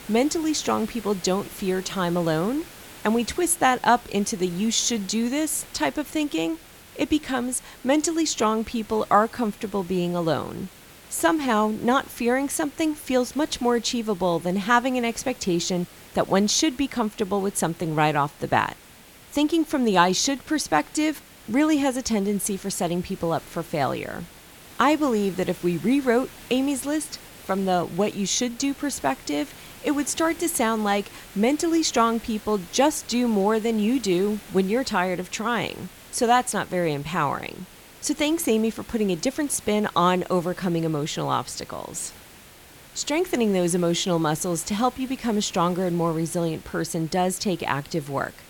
mentally strong people don't fear time alone, and we twist that up into the you should do this type of thinking, it becomes mentally strong people are comfortable being alone. Somehow, not fearing something feels much more achievable than having an expectation that one should be comfortable with something right off the bat. Thinking from the I should perspective really has a tendency for setting people up for failure. I believe that if we rewrote Amy's list from the what you should do perspective, it would start to sound like mentally strong people just do more than you do when you're tired of trying. So that's not very empowering. So thanks, Amy, for putting a different spin on overcoming emotional obstacles. Strengthening those emotional muscles to help you become a stronger and more resilient person does take active work.